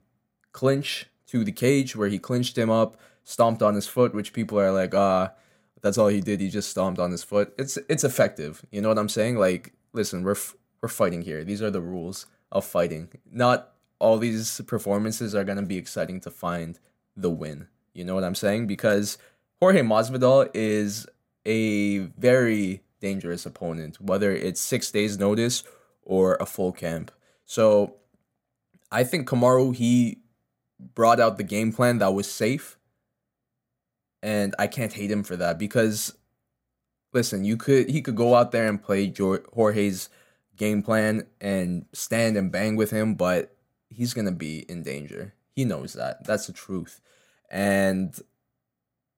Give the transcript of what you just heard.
clinch, to the cage where he clinched him up, stomped on his foot, which people are like, "Ah, that's all he did. He just stomped on his foot." It's it's effective. You know what I'm saying? Like, listen, we're we're fighting here. These are the rules of fighting not all these performances are going to be exciting to find the win you know what I'm saying because Jorge Masvidal is a very dangerous opponent whether it's six days notice or a full camp so I think Kamaru he brought out the game plan that was safe and I can't hate him for that because listen you could he could go out there and play Jorge's game plan and stand and bang with him but he's going to be in danger. He knows that. That's the truth. And